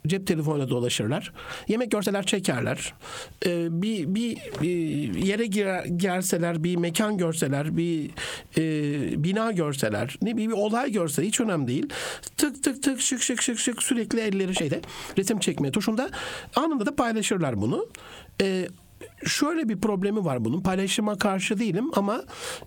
cep telefonuyla dolaşırlar. Yemek görseler çekerler. Ee, bir, bir, bir yere ger, gerseler, bir mekan görseler, bir e, bina görseler, ne bir, bir, olay görseler hiç önemli değil. Tık tık tık şık şık şık şık sürekli elleri şeyde resim çekmeye tuşunda anında da paylaşırlar bunu. Ee, şöyle bir problemi var bunun paylaşıma karşı değilim ama